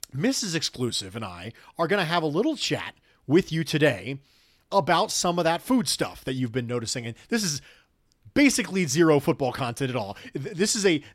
Mrs. Exclusive and I are going to have a little chat with you today about some of that food stuff that you've been noticing and this is basically zero football content at all. This is a